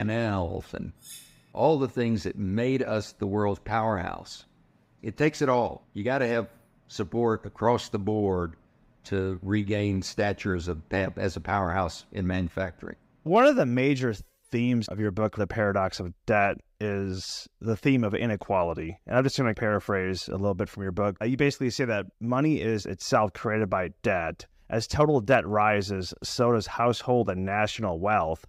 and all the things that made us the world's powerhouse. It takes it all. You got to have support across the board to regain stature as a powerhouse in manufacturing. One of the major themes of your book, The Paradox of Debt, is the theme of inequality. And I'm just going to paraphrase a little bit from your book. You basically say that money is itself created by debt. As total debt rises, so does household and national wealth.